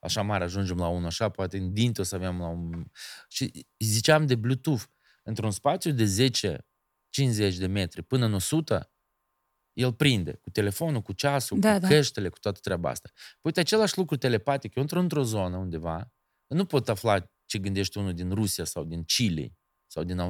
așa mare ajungem la unul așa, poate în dinte o să avem la un... Și ziceam de Bluetooth. Într-un spațiu de 10-50 de metri până în 100, el prinde cu telefonul, cu ceasul, da, cu da. Căștele, cu toată treaba asta. Păi același lucru telepatic. Eu într-o, într-o zonă undeva, eu nu pot afla ce gândește unul din Rusia sau din Chile sau din